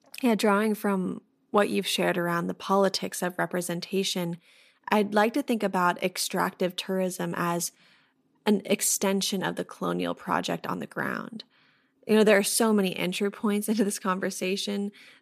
um, yeah, drawing from what you've shared around the politics of representation. I'd like to think about extractive tourism as an extension of the colonial project on the ground. You know, there are so many entry points into this conversation,